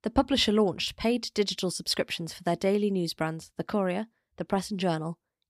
The publisher launched paid digital subscriptions for their daily news brands, The Courier, The Press and Journal,